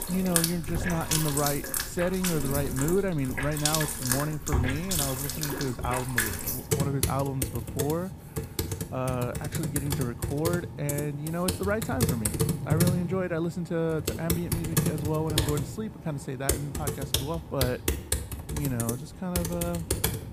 You know, you're just not in the right setting or the right mood. I mean, right now it's the morning for me, and I was listening to his album of one of his albums before uh, actually getting to record. And you know, it's the right time for me. I really enjoyed. I listen to to ambient music as well when I'm going to sleep. and kind of say that in podcasts as well. But you know, just kind of uh,